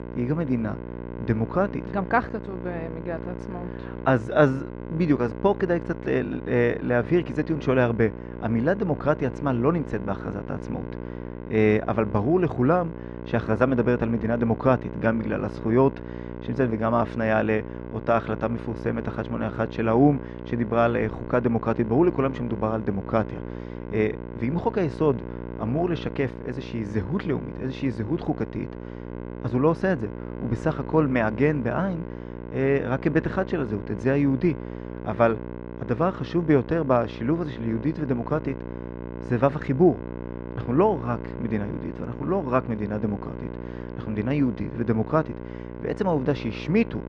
היא גם מדינה דמוקרטית. גם כך כתוב במגילת העצמאות. אז, אז בדיוק, אז פה כדאי קצת להבהיר, כי זה טיעון שעולה הרבה. המילה דמוקרטיה עצמה לא נמצאת בהכרזת העצמאות. אבל ברור לכולם שההכרזה מדברת על מדינה דמוקרטית, גם בגלל הזכויות שנמצאות וגם ההפניה לאותה החלטה מפורסמת 181 של האו"ם, שדיברה על חוקה דמוקרטית. ברור לכולם שמדובר על דמוקרטיה. ואם חוק היסוד אמור לשקף איזושהי זהות לאומית, איזושהי זהות חוקתית, אז הוא לא עושה את זה. הוא בסך הכל מעגן בעין רק היבט אחד של הזהות, את זה היהודי. אבל הדבר החשוב ביותר בשילוב הזה של יהודית ודמוקרטית זה וב החיבור. אנחנו לא רק מדינה יהודית, ואנחנו לא רק מדינה דמוקרטית. אנחנו מדינה יהודית ודמוקרטית. ועצם העובדה שהשמיטו